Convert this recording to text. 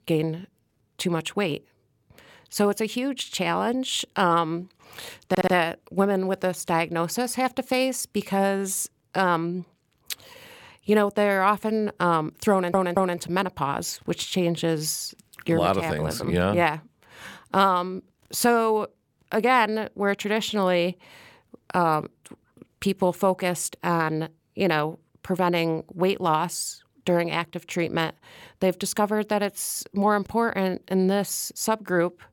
gain too much weight. So it's a huge challenge um, that women with this diagnosis have to face because, um, you know, they're often um, thrown into menopause, which changes your metabolism. A lot metabolism. of things, yeah. Yeah. Um, so, again, where traditionally um, people focused on, you know, preventing weight loss during active treatment, they've discovered that it's more important in this subgroup –